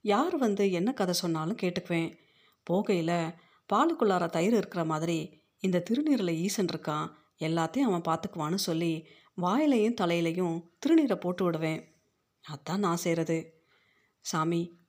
யார் வந்து என்ன கதை சொன்னாலும் கேட்டுக்குவேன் போகையில் பாலுக்குள்ளார தயிர் இருக்கிற மாதிரி இந்த திருநீரில் ஈசன் இருக்கான் எல்லாத்தையும் அவன் பார்த்துக்குவான்னு சொல்லி வாயிலையும் தலையிலையும் திருநீரை போட்டு விடுவேன் அதுதான் நான் செய்கிறது சாமி